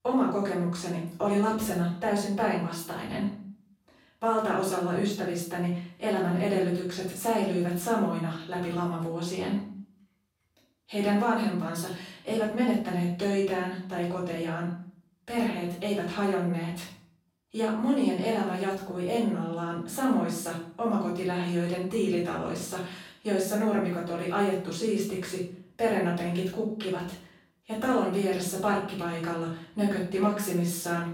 Oma kokemukseni oli lapsena täysin päinvastainen. Valtaosalla ystävistäni elämän edellytykset säilyivät samoina läpi lamavuosien. Heidän vanhempansa eivät menettäneet töitään tai kotejaan. Perheet eivät hajonneet. Ja monien elämä jatkui ennallaan samoissa omakotilähiöiden tiilitaloissa, joissa nurmikot oli ajettu siistiksi, perennapenkit kukkivat ja talon vieressä parkkipaikalla nökötti maksimissaan